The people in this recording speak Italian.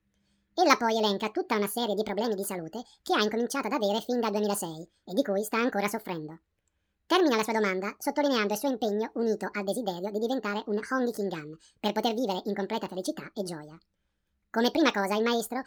Ella poi elenca tutta una serie di problemi di salute che ha incominciato ad avere fin dal 2006 e di cui sta ancora soffrendo. Termina la sua domanda sottolineando il suo impegno unito al desiderio di diventare un Hongi Kingan per poter vivere in completa felicità e gioia. Come prima cosa il maestro